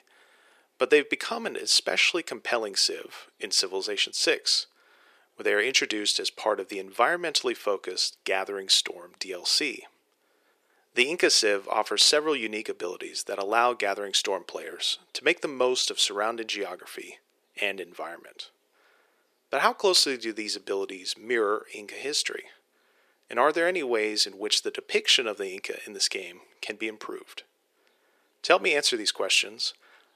but they've become an especially compelling Civ in Civilization 6, where they are introduced as part of the environmentally focused Gathering Storm DLC. The Inca sieve offers several unique abilities that allow gathering storm players to make the most of surrounding geography and environment. But how closely do these abilities mirror Inca history? And are there any ways in which the depiction of the Inca in this game can be improved? To help me answer these questions,